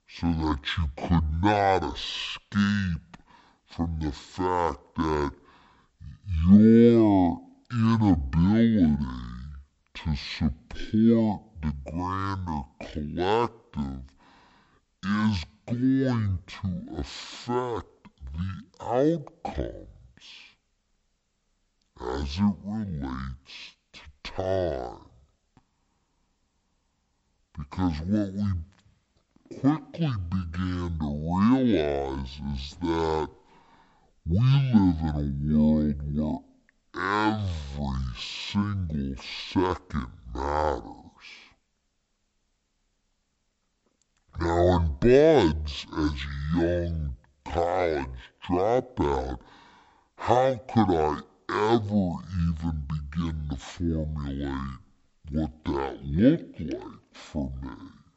So, that you could not escape from the fact that your inability to support the grander collective is going to affect the outcomes as it relates to time. Because what we quickly began to realize is that we live in a world where every single second matters. Now, in Bud's, as a young college dropout, how could I ever even begin to formulate? What that looked like for me,